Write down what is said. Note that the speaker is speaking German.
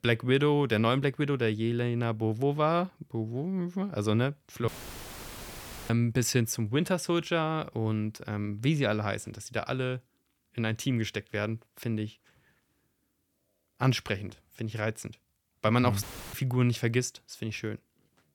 Black Widow, der neuen Black Widow, der Jelena Bovova, Bovova, also ne, Florence ähm, bis hin zum Winter Soldier und ähm, wie sie alle heißen, dass sie da alle in ein Team gesteckt werden, finde ich ansprechend, finde ich reizend. Weil man mhm. auch die Figuren nicht vergisst. Das finde ich schön.